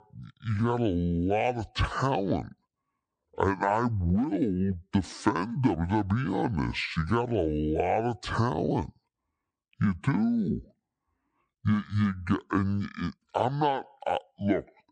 you got a lot of talent and i will defend them to be honest you got a lot of talent you do you, you and I'm not I, look.